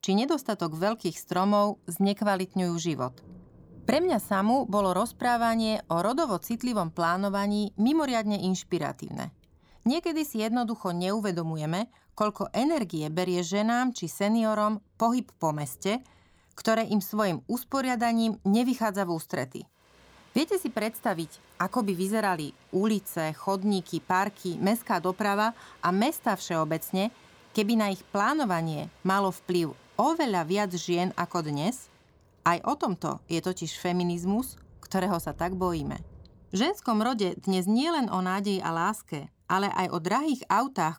či nedostatok veľkých stromov znekvalitňujú život? Pre mňa samú bolo rozprávanie o rodovo citlivom plánovaní mimoriadne inšpiratívne. Niekedy si jednoducho neuvedomujeme, koľko energie berie ženám či seniorom pohyb po meste, ktoré im svojim usporiadaním nevychádza v ústrety. Viete si predstaviť, ako by vyzerali ulice, chodníky, parky, mestská doprava a mesta všeobecne, keby na ich plánovanie malo vplyv oveľa viac žien ako dnes? Aj o tomto je totiž feminizmus, ktorého sa tak bojíme. V ženskom rode dnes nie len o nádej a láske, ale aj o drahých autách,